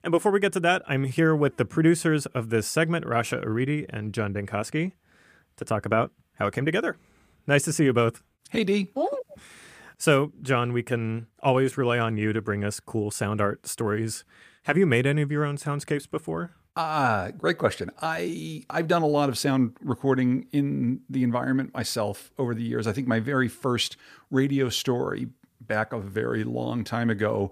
and before we get to that, i'm here with the producers of this segment, rasha aridi and john dankowski, to talk about how it came together. Nice to see you both. Hey, D. Oh. So, John, we can always rely on you to bring us cool sound art stories. Have you made any of your own soundscapes before? Uh, great question. I I've done a lot of sound recording in the environment myself over the years. I think my very first radio story back a very long time ago